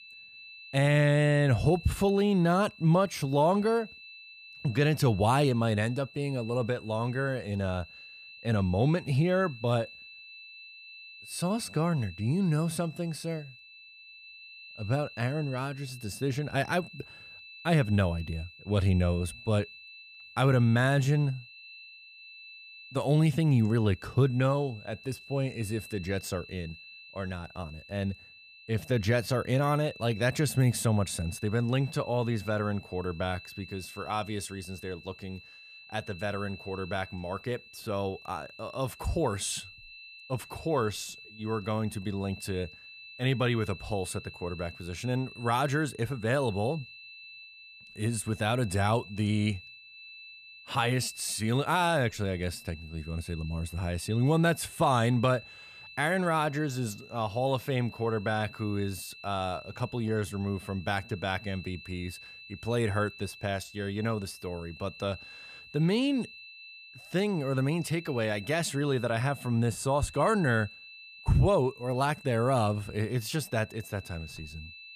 And hopefully not much longer. I'll we'll get into why it might end up being a little bit longer in a in a moment here, but Sauce Gardner, do you know something, sir? About Aaron Rodgers' decision, I, I I have no idea what he knows, but I would imagine the only thing you really could know at this point is if the Jets are in or not on it. And if the Jets are in on it, like that, just makes so much sense. They've been linked to all these veteran quarterbacks because, for obvious reasons, they're looking at the veteran quarterback market. So, uh, of course, of course, you are going to be linked to. Anybody with a pulse at the quarterback position and Rogers, if available, is without a doubt the highest ceiling. Ah, uh, actually, I guess technically, if you want to say Lamar's the highest ceiling one, that's fine. But Aaron Rodgers is a Hall of Fame quarterback who is uh, a couple years removed from back-to-back MVPs. He played hurt this past year. You know the story. But the the main thing or the main takeaway, I guess, really that I have from this Sauce Gardner. Quote or lack thereof. It's just that it's that time of season.